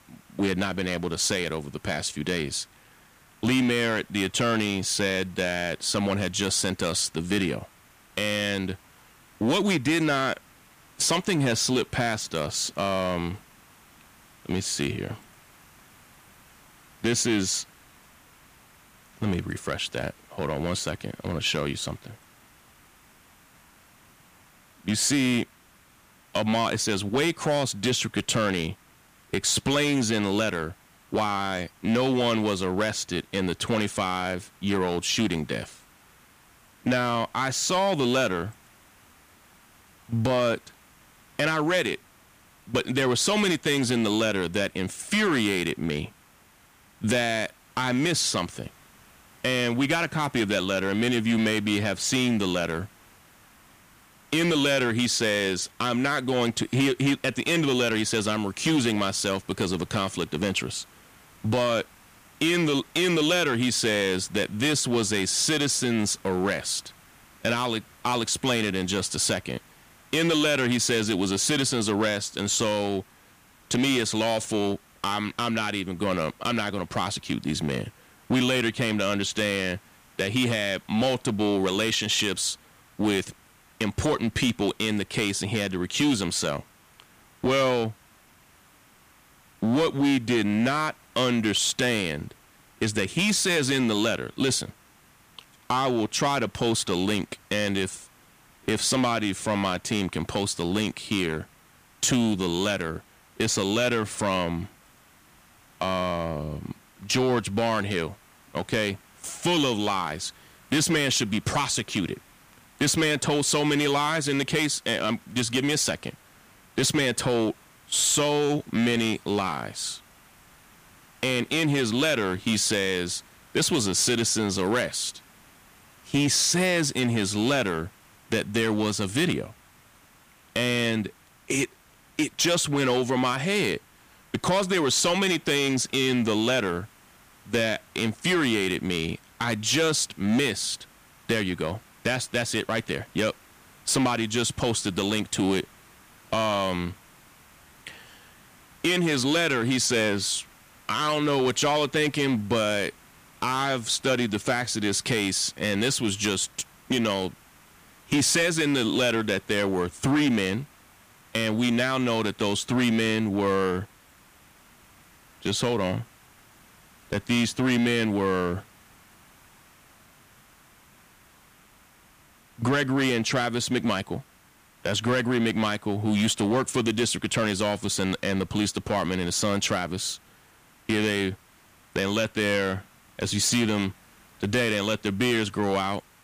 we had not been able to say it over the past few days. Lee Merritt, the attorney, said that someone had just sent us the video, and what we did not something has slipped past us. Um, let me see here this is let me refresh that hold on one second i want to show you something you see it says waycross district attorney explains in letter why no one was arrested in the twenty five year old shooting death now i saw the letter but and i read it but there were so many things in the letter that infuriated me that I missed something. And we got a copy of that letter, and many of you maybe have seen the letter. In the letter, he says, "I'm not going to." He, he at the end of the letter, he says, "I'm recusing myself because of a conflict of interest." But in the in the letter, he says that this was a citizen's arrest, and I'll I'll explain it in just a second. In the letter he says it was a citizen's arrest and so to me it's lawful I'm I'm not even going to I'm not going to prosecute these men. We later came to understand that he had multiple relationships with important people in the case and he had to recuse himself. Well what we did not understand is that he says in the letter, listen, I will try to post a link and if if somebody from my team can post a link here to the letter, it's a letter from uh, George Barnhill, okay? Full of lies. This man should be prosecuted. This man told so many lies in the case. Uh, just give me a second. This man told so many lies. And in his letter, he says this was a citizen's arrest. He says in his letter, that there was a video, and it it just went over my head because there were so many things in the letter that infuriated me. I just missed. There you go. That's that's it right there. Yep, somebody just posted the link to it. Um, in his letter, he says, "I don't know what y'all are thinking, but I've studied the facts of this case, and this was just you know." He says in the letter that there were three men, and we now know that those three men were, just hold on, that these three men were Gregory and Travis McMichael. That's Gregory McMichael, who used to work for the district attorney's office and, and the police department and his son, Travis. Here they, they let their, as you see them today, they let their beards grow out.